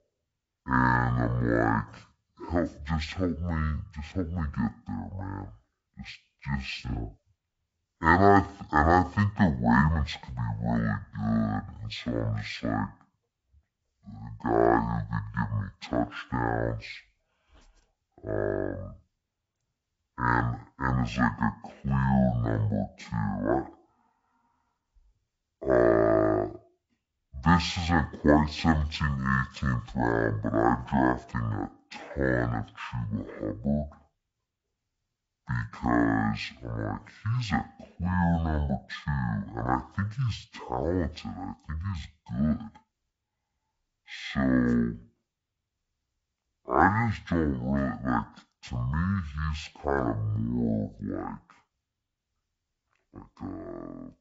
and i'm like help, just help me just help me get there man just just yeah. and, I, and i think the ravens could be really good and so i'm just like a guy who could give me touchdowns um, and and is like a clear number two i uh this isn't quite 17 18th round but i'm drafting a ton of chuba hubbard because i'm like he's a clear number two and i think he's talented i think he's good so I just don't really like. To me, he's kind of more of like, like a,